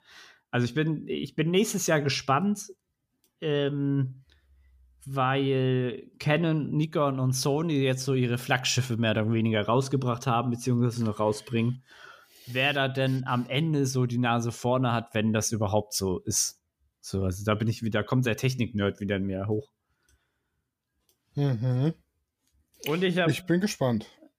Also ich bin, ich bin nächstes Jahr gespannt, ähm, weil Canon, Nikon und Sony jetzt so ihre Flaggschiffe mehr oder weniger rausgebracht haben, beziehungsweise noch rausbringen, wer da denn am Ende so die Nase vorne hat, wenn das überhaupt so ist. So, also da bin ich wieder, da kommt der Technik-Nerd wieder mehr hoch. Mhm. Und ich, hab, ich bin gespannt.